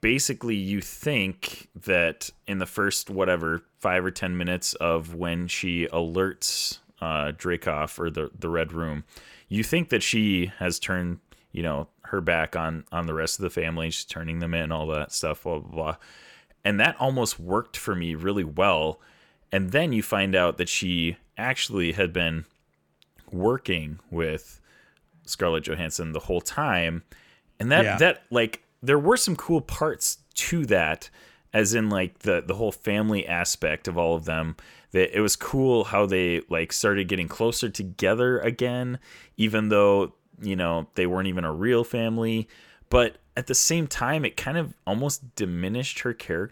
basically, you think that in the first whatever five or ten minutes of when she alerts uh, Drakeoff or the the Red Room, you think that she has turned you know her back on on the rest of the family, she's turning them in, all that stuff, blah blah, blah. and that almost worked for me really well. And then you find out that she actually had been working with Scarlett Johansson the whole time, and that yeah. that like. There were some cool parts to that as in like the the whole family aspect of all of them that it was cool how they like started getting closer together again even though, you know, they weren't even a real family, but at the same time it kind of almost diminished her